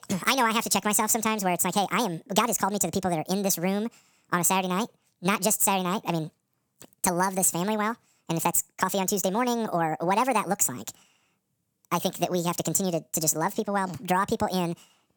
I know I have to check myself sometimes where it's like, hey, I am. God has called me to the people that are in this room on a Saturday night, not just Saturday night. I mean, to love this family well, and if that's coffee on Tuesday morning or whatever that looks like. I think that we have to continue to to just love people well mm-hmm. p- draw people in